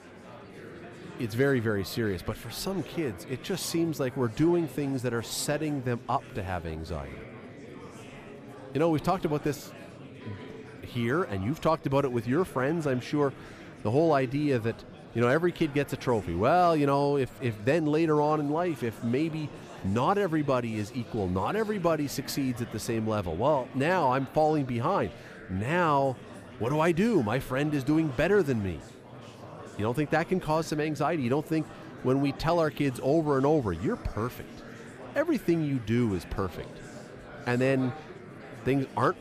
it's very, very serious. But for some kids, it just seems like we're doing things that are setting them up to have anxiety. You know, we've talked about this here, and you've talked about it with your friends. I'm sure the whole idea that. You know, every kid gets a trophy. Well, you know, if if then later on in life, if maybe not everybody is equal, not everybody succeeds at the same level. Well, now I'm falling behind. Now what do I do? My friend is doing better than me. You don't think that can cause some anxiety? You don't think when we tell our kids over and over, you're perfect. Everything you do is perfect. And then things aren't